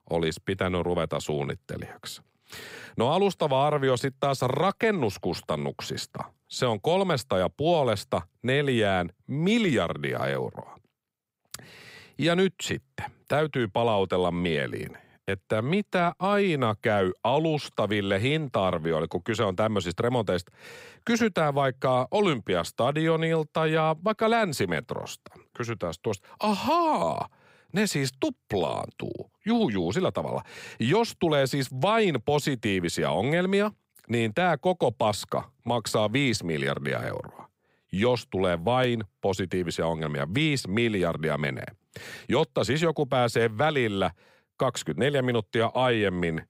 Olisi pitänyt ruveta suunnittelijaksi. No alustava arvio sitten taas rakennuskustannuksista. Se on kolmesta ja puolesta neljään miljardia euroa. Ja nyt sitten täytyy palautella mieliin, että mitä aina käy alustaville hinta kun kyse on tämmöisistä remonteista. Kysytään vaikka Olympiastadionilta ja vaikka Länsimetrosta. Kysytään tuosta. Ahaa! ne siis tuplaantuu. Juu, juu, sillä tavalla. Jos tulee siis vain positiivisia ongelmia, niin tämä koko paska maksaa 5 miljardia euroa. Jos tulee vain positiivisia ongelmia, 5 miljardia menee. Jotta siis joku pääsee välillä 24 minuuttia aiemmin